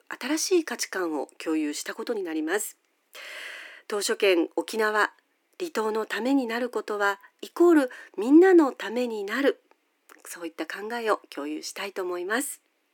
新しい価値観を共有したことになります。当初県沖縄離島のためになることはイコールみんなのためになるそういった考えを共有したいと思います